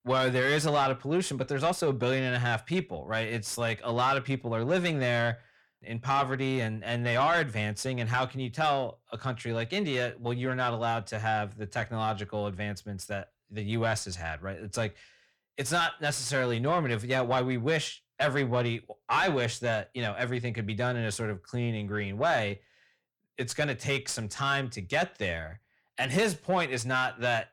Where well, there is a lot of pollution, but there's also a billion and a half people, right? It's like a lot of people are living there in poverty and, and they are advancing. And how can you tell a country like India, well, you're not allowed to have the technological advancements that the US has had, right? It's like it's not necessarily normative. Yeah, why we wish everybody I wish that, you know, everything could be done in a sort of clean and green way. It's gonna take some time to get there. And his point is not that,